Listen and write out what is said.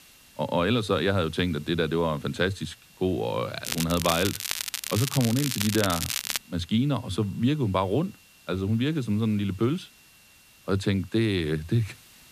Og, og ellers så, jeg havde jo tænkt, at det der, det var en fantastisk ko, og ja, hun havde bare alt. Og så kom hun ind til de der maskiner, og så virkede hun bare rundt. Altså hun virkede som sådan en lille pøls. Og jeg tænkte, det, det,